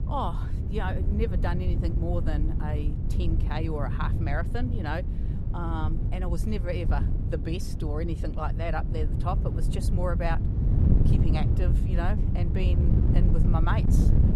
Oh, yeah. I'd never done anything more than a ten k or a half marathon, you know, um, and it was never ever the best or anything like that up there at the top. It was just more about keeping active, you know, and being in with my mates.